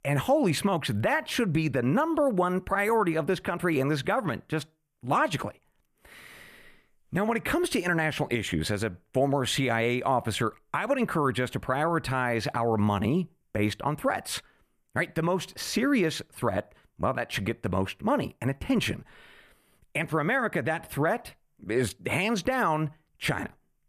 and holy smokes, that should be the number one priority of this country and this government, just logically. Now, when it comes to international issues, as a former CIA officer, I would encourage us to prioritize our money based on threats, right? The most serious threat, well, that should get the most money and attention. And for America, that threat is hands down. China.